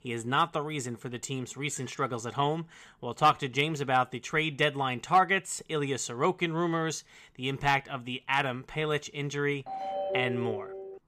he is not the reason for the team's recent struggles at home. We'll talk to James about the trade deadline targets, Ilya Sorokin rumors, the impact of the Adam Palich injury, and more.